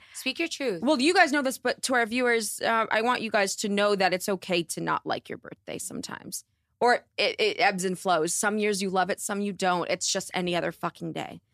speak your truth. Well, you guys know this, but to our viewers, uh, I want you guys to know that it's okay to not like your birthday sometimes, or it it ebbs and flows. Some years you love it, some you don't. It's just any other fucking day,